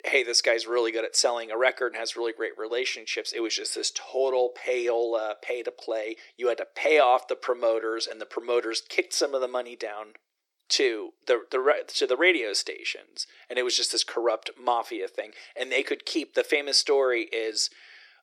hey this guy's really good at selling a record and has really great relationships it was just this total payola pay to play you had to pay off the promoters and the promoters kicked some of the money down to the the to the radio stations and it was just this corrupt mafia thing and they could keep the famous story is